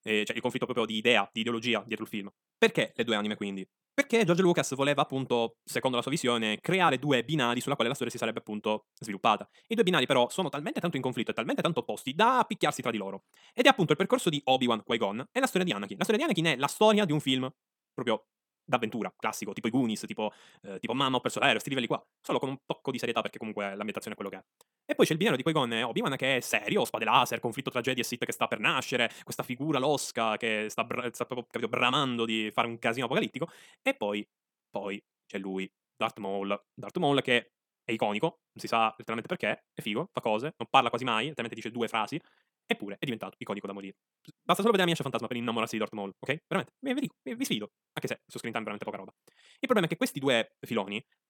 eh, cioè il conflitto proprio di idea, di ideologia dietro il film. Perché le due anime quindi? Perché George Lucas voleva appunto, secondo la sua visione, creare due binari sulla quale la storia si sarebbe appunto... Sviluppata, i due binari però sono talmente tanto in conflitto e talmente tanto opposti da picchiarsi tra di loro. Ed è appunto il percorso di Obi-Wan: Qui Gon è la storia di Anakin. La storia di Anakin è la storia di un film proprio d'avventura classico, tipo i Goonies, tipo, eh, tipo Mamma ho perso l'aereo, sti livelli qua, solo con un po' di serietà perché comunque l'ambientazione è quello che è. E poi c'è il binario di quei gonne Obi-Wan che è serio, spade laser, conflitto tragedia e Sith che sta per nascere, questa figura losca che sta, br- sta proprio, capito, bramando di fare un casino apocalittico. E poi, poi c'è lui, Darth Maul. Darth Maul che è iconico, non si sa letteralmente perché. È figo, fa cose, non parla quasi mai, letteralmente dice due frasi. Eppure è diventato iconico da morire. Basta solo vedere la mia fantasma per innamorarsi di Darth Maul, ok? Veramente, vi dico, vi sfido. Anche se su screen time è veramente poca roba. Il problema è che questi due filoni